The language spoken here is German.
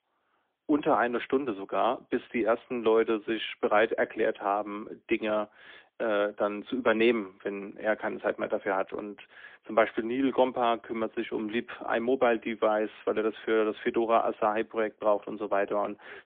unter einer Stunde sogar, bis die ersten Leute sich bereit erklärt haben, Dinge äh, dann zu übernehmen, wenn er keine Zeit mehr dafür hat. Und zum Beispiel Neil Gompa kümmert sich um mobile Device, weil er das für das Fedora Asahi Projekt braucht und so weiter. Und